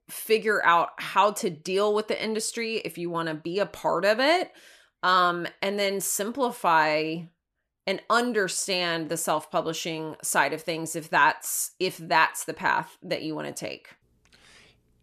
figure out how to deal with the industry if you want to be a part of it um, and then simplify and understand the self-publishing side of things if that's if that's the path that you want to take